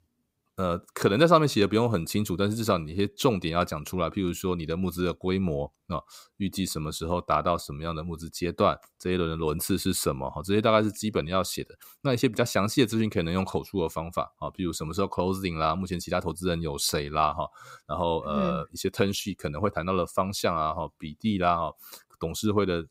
呃，可能在上面写的不用很清楚，但是至少你一些重点要讲出来。譬如说你的募资的规模啊，预、呃、计什么时候达到什么样的募资阶段，这一轮的轮次是什么？哈，这些大概是基本要写的。那一些比较详细的资讯，可能用口述的方法啊、呃，比如什么时候 closing 啦，目前其他投资人有谁啦，哈、呃，然后呃一些 t e n s h 可能会谈到的方向啊，哈，比例啦，董事会的